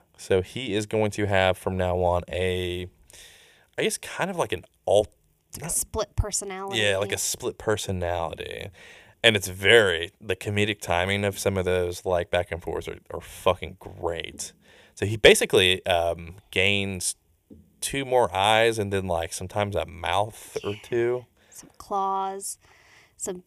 So, he is going to have from now on a, I guess, kind of like an alt uh, A split personality. Yeah, like a split personality and it's very the comedic timing of some of those like back and forths are, are fucking great so he basically um, gains two more eyes and then like sometimes a mouth yeah. or two some claws some